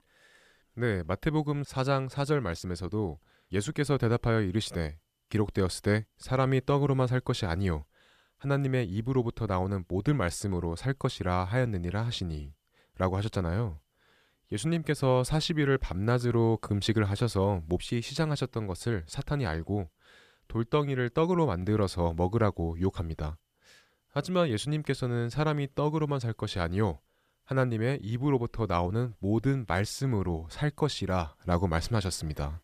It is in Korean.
네 마태복음 4장 4절 말씀에서도 예수께서 대답하여 이르시되 기록되었으되 사람이 떡으로만 살 것이 아니오 하나님의 입으로부터 나오는 모든 말씀으로 살 것이라 하였느니라 하시니 라고 하셨잖아요. 예수님께서 40일을 밤낮으로 금식을 하셔서 몹시 시장하셨던 것을 사탄이 알고 돌덩이를 떡으로 만들어서 먹으라고 욕합니다. 하지만 예수님께서는 사람이 떡으로만 살 것이 아니요. 하나님의 입으로부터 나오는 모든 말씀으로 살 것이라 라고 말씀하셨습니다.